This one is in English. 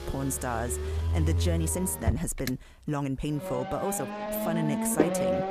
porn stars, and the journey since then has been long and painful, but also fun and exciting.